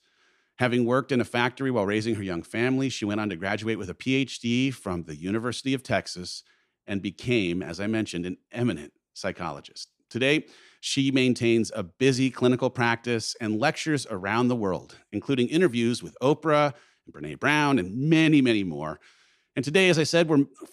Having worked in a factory while raising her young family, she went on to graduate with a PhD from the University of Texas and became, as I mentioned, an eminent psychologist. Today, she maintains a busy clinical practice and lectures around the world, including interviews with Oprah and Brene Brown and many, many more. And today, as I said, we're